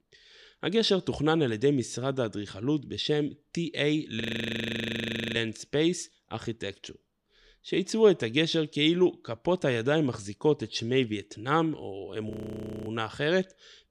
הגשר תוכנן על ידי משרד האדריכלות בשם TA Lend Space Architecture, שייצבו את הגשר כאילו כפות הידיים מחזיקות את שמי וייטנאם או אמונה אחרת,